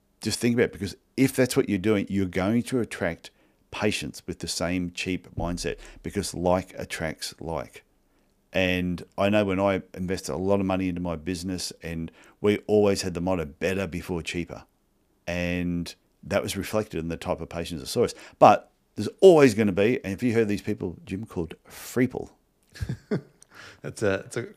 just think about it because. If that's what you're doing, you're going to attract patients with the same cheap mindset because like attracts like. And I know when I invested a lot of money into my business and we always had the motto better before cheaper. And that was reflected in the type of patients I saw. But there's always going to be, and if you heard these people, Jim, called freeple. that's an a